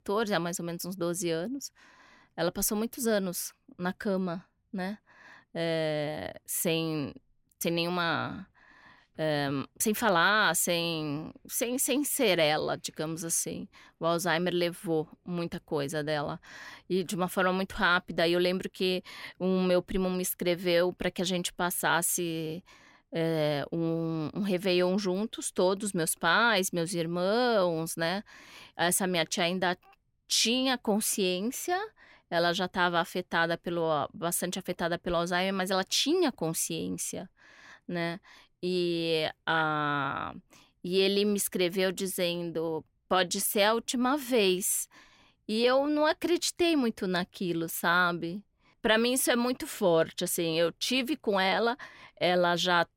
há é mais ou menos uns 12 anos ela passou muitos anos na cama né é, sem, sem nenhuma é, sem falar sem, sem sem ser ela digamos assim o alzheimer levou muita coisa dela e de uma forma muito rápida e eu lembro que o um, meu primo me escreveu para que a gente passasse é, um, um réveillon juntos, todos, meus pais, meus irmãos, né? Essa minha tia ainda tinha consciência, ela já estava afetada pelo, bastante afetada pelo Alzheimer, mas ela tinha consciência, né? E, a, e ele me escreveu dizendo: pode ser a última vez, e eu não acreditei muito naquilo, sabe? Pra mim, isso é muito forte. Assim, eu tive com ela, ela já